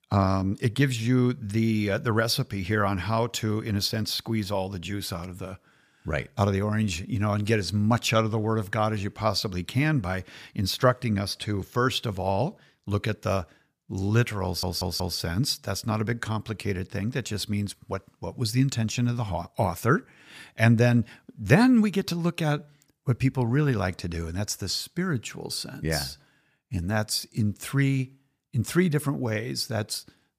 um, it gives you the uh, the recipe here on how to in a sense squeeze all the juice out of the right. out of the orange you know and get as much out of the word of god as you possibly can by instructing us to first of all look at the literal sense that's not a big complicated thing that just means what what was the intention of the ha- author and then then we get to look at what people really like to do and that's the spiritual sense yeah. and that's in three in three different ways that's